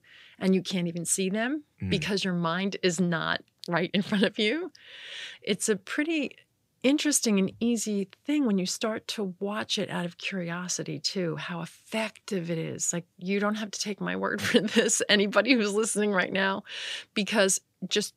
and you can't even see them mm-hmm. because your mind is not right in front of you. It's a pretty interesting and easy thing when you start to watch it out of curiosity, too, how effective it is. Like, you don't have to take my word for this, anybody who's listening right now, because just